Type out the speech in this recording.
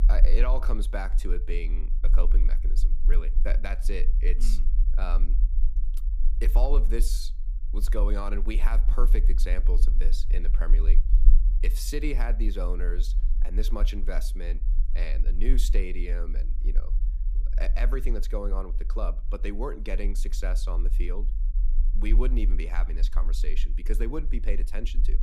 it. it all comes back to it being a coping mechanism, really. That that's it. It's mm. um, if all of this was going on, and we have perfect examples of this in the Premier League, if City had these owners and this much investment and a new stadium, and you know everything that's going on with the club but they weren't getting success on the field we wouldn't even be having this conversation because they wouldn't be paid attention to